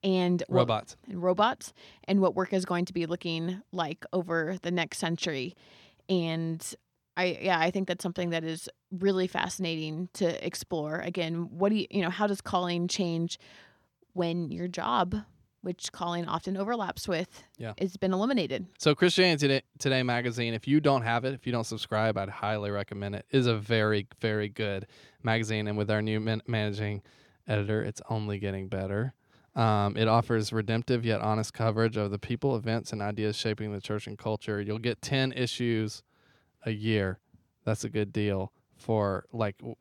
and robots and robots and what work is going to be looking like over the next century. And I yeah, I think that's something that is really fascinating to explore. Again, what do you you know? How does calling change when your job? Which calling often overlaps with has yeah. been eliminated. So, Christianity Today magazine, if you don't have it, if you don't subscribe, I'd highly recommend it. It is a very, very good magazine. And with our new managing editor, it's only getting better. Um, it offers redemptive yet honest coverage of the people, events, and ideas shaping the church and culture. You'll get 10 issues a year. That's a good deal. For like